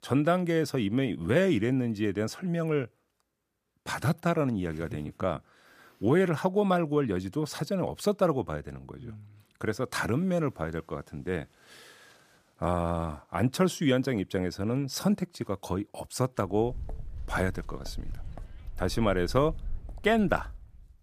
전 단계에서 이미 왜 이랬는지에 대한 설명을 받았다라는 이야기가 되니까 오해를 하고 말고 할 여지도 사전에 없었다고 봐야 되는 거죠. 그래서 다른 면을 봐야 될것 같은데 아, 안철수 위원장 입장에서는 선택지가 거의 없었다고 봐야 될것 같습니다. 다시 말해서, 깬다.